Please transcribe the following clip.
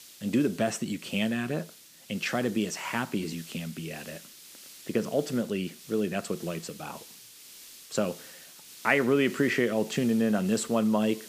and do the best that you can at it, and try to be as happy as you can be at it. Because ultimately, really, that's what life's about. So, I really appreciate you all tuning in on this one, Mike.